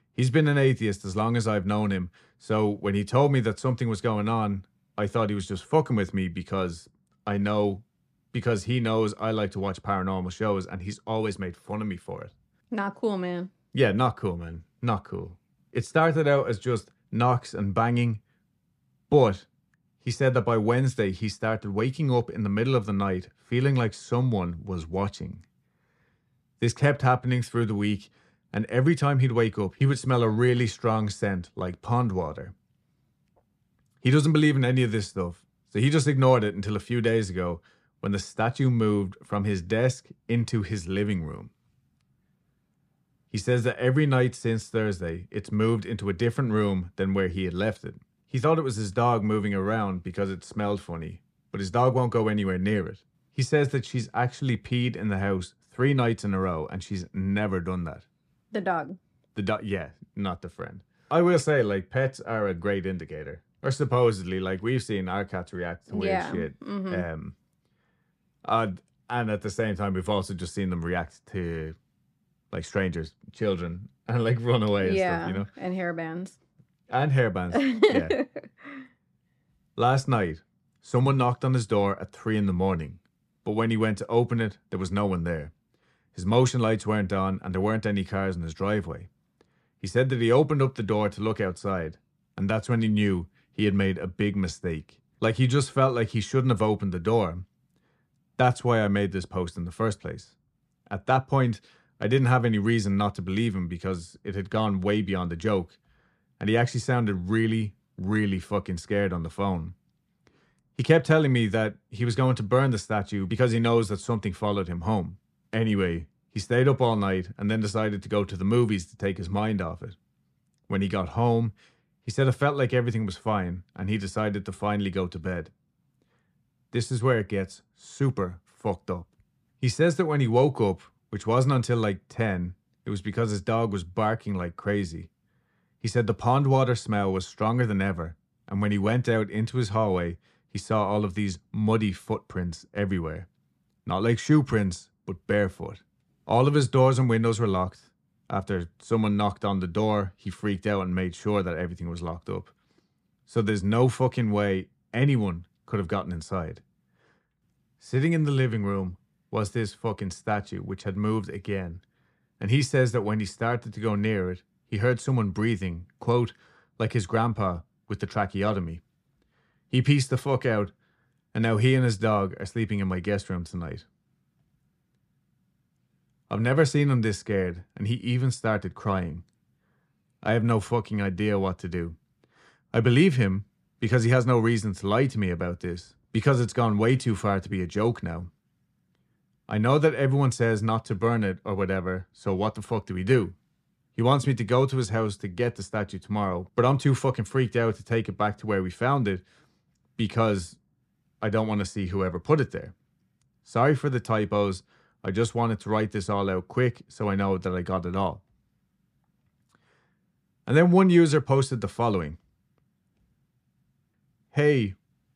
He's been an atheist as long as I've known him, so when he told me that something was going on, I thought he was just fucking with me because I know. Because he knows I like to watch paranormal shows and he's always made fun of me for it. Not cool, man. Yeah, not cool, man. Not cool. It started out as just knocks and banging, but he said that by Wednesday he started waking up in the middle of the night feeling like someone was watching. This kept happening through the week, and every time he'd wake up, he would smell a really strong scent like pond water. He doesn't believe in any of this stuff, so he just ignored it until a few days ago. When the statue moved from his desk into his living room, he says that every night since Thursday, it's moved into a different room than where he had left it. He thought it was his dog moving around because it smelled funny, but his dog won't go anywhere near it. He says that she's actually peed in the house three nights in a row and she's never done that. The dog. The dog, yeah, not the friend. I will say, like, pets are a great indicator. Or supposedly, like, we've seen our cats react to weird yeah. shit. Mm-hmm. Um, and at the same time, we've also just seen them react to like strangers, children, and like run away. And yeah, stuff, you know? and hairbands. And hairbands. yeah. Last night, someone knocked on his door at three in the morning, but when he went to open it, there was no one there. His motion lights weren't on, and there weren't any cars in his driveway. He said that he opened up the door to look outside, and that's when he knew he had made a big mistake. Like he just felt like he shouldn't have opened the door. That's why I made this post in the first place. At that point, I didn't have any reason not to believe him because it had gone way beyond a joke, and he actually sounded really, really fucking scared on the phone. He kept telling me that he was going to burn the statue because he knows that something followed him home. Anyway, he stayed up all night and then decided to go to the movies to take his mind off it. When he got home, he said it felt like everything was fine and he decided to finally go to bed. This is where it gets super fucked up. He says that when he woke up, which wasn't until like 10, it was because his dog was barking like crazy. He said the pond water smell was stronger than ever, and when he went out into his hallway, he saw all of these muddy footprints everywhere. Not like shoe prints, but barefoot. All of his doors and windows were locked. After someone knocked on the door, he freaked out and made sure that everything was locked up. So there's no fucking way anyone. Could have gotten inside. Sitting in the living room was this fucking statue which had moved again, and he says that when he started to go near it, he heard someone breathing, quote like his grandpa with the tracheotomy. He pieced the fuck out, and now he and his dog are sleeping in my guest room tonight. I've never seen him this scared, and he even started crying. I have no fucking idea what to do. I believe him. Because he has no reason to lie to me about this, because it's gone way too far to be a joke now. I know that everyone says not to burn it or whatever, so what the fuck do we do? He wants me to go to his house to get the statue tomorrow, but I'm too fucking freaked out to take it back to where we found it because I don't want to see whoever put it there. Sorry for the typos, I just wanted to write this all out quick so I know that I got it all. And then one user posted the following hey